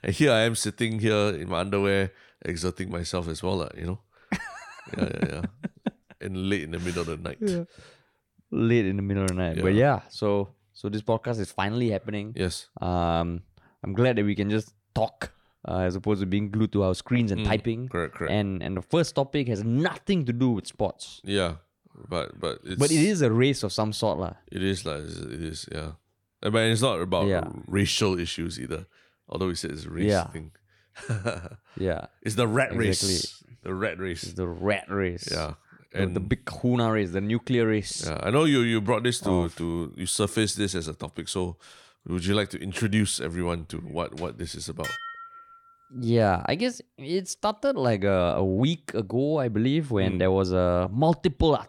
and here I am sitting here in my underwear exerting myself as well like, you know yeah yeah yeah and late in the middle of the night. Yeah. Late in the middle of the night, yeah. but yeah. So, so this podcast is finally happening. Yes. Um, I'm glad that we can just talk, uh, as opposed to being glued to our screens and mm. typing. Correct, correct. And and the first topic has nothing to do with sports. Yeah, but but it's but it is a race of some sort, lah. Like. It is like it is, yeah. But I mean, it's not about yeah. r- racial issues either, although we said it's a race yeah. thing. yeah, it's the rat exactly. race. The rat race. It's the rat race. Yeah. The, and The big Hoonah race, the nuclear race. Yeah, I know you, you brought this to, oh. to... You surfaced this as a topic. So would you like to introduce everyone to what, what this is about? Yeah, I guess it started like a, a week ago, I believe, when mm. there was uh, multiple